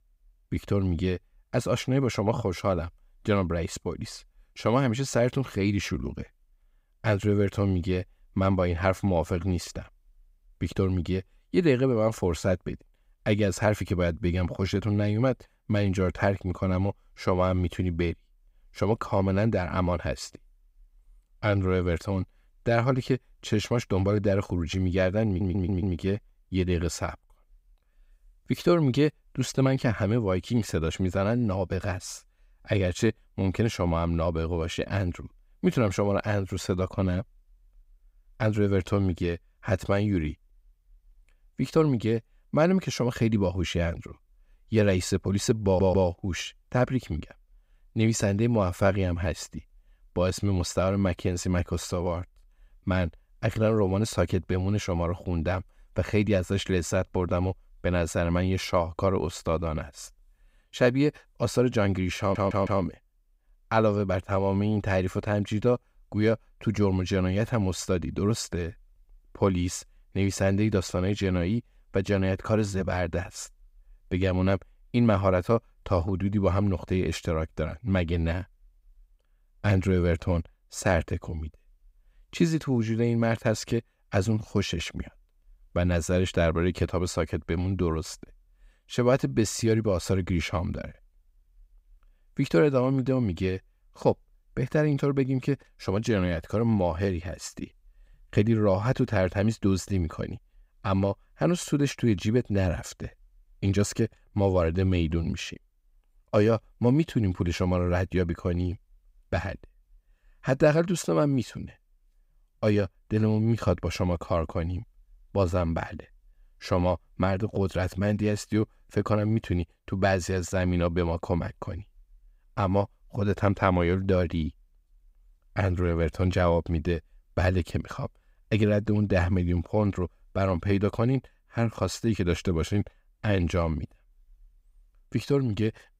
ویکتور میگه از آشنایی با شما خوشحالم جناب رئیس پولیس شما همیشه سرتون خیلی شلوغه اندرو ورتون میگه من با این حرف موافق نیستم ویکتور میگه یه دقیقه به من فرصت بدید اگه از حرفی که باید بگم خوشتون نیومد من اینجا رو ترک میکنم و شما هم میتونی بری شما کاملا در امان هستی اندرو ورتون در حالی که چشماش دنبال در خروجی میگردن میگه یه دقیقه صبر کن ویکتور میگه دوست من که همه وایکینگ صداش میزنن نابغه است اگرچه ممکنه شما هم نابغه باشه اندرو میتونم شما رو اندرو صدا کنم اندرو ورتون میگه حتما یوری ویکتور میگه معلومه که شما خیلی باهوشی اندرو یه رئیس پلیس باهوش تبریک میگم نویسنده موفقی هم هستی با اسم مستعار مکنزی مکستاوارد من اکنون رمان ساکت بمون شما رو خوندم و خیلی ازش لذت بردم و به نظر من یه شاهکار استادان است. شبیه آثار جانگریش علاوه بر تمام این تعریف و تمجیدا گویا تو جرم و جنایت هم استادی درسته؟ پلیس نویسنده داستانه جنایی و جنایتکار زبرده است. بگمونم این مهارت ها تا حدودی با هم نقطه اشتراک دارن. مگه نه؟ اندرو ورتون سرت میده چیزی تو وجود این مرد هست که از اون خوشش میاد. و نظرش درباره کتاب ساکت بمون درسته. شباهت بسیاری به آثار گریشام داره. ویکتور ادامه میده و میگه خب بهتر اینطور بگیم که شما جنایتکار ماهری هستی. خیلی راحت و ترتمیز دزدی میکنی. اما هنوز سودش توی جیبت نرفته. اینجاست که ما وارد میدون میشیم. آیا ما میتونیم پول شما را ردیابی کنیم؟ بعد حداقل دوست من میتونه. آیا دلمون میخواد با شما کار کنیم؟ بازم بله شما مرد قدرتمندی هستی و فکر کنم میتونی تو بعضی از زمینا به ما کمک کنی اما خودت هم تمایل داری اندرو اورتون جواب میده بله که میخوام اگر رد اون ده میلیون پوند رو برام پیدا کنین هر خواسته که داشته باشین انجام میدم ویکتور میگه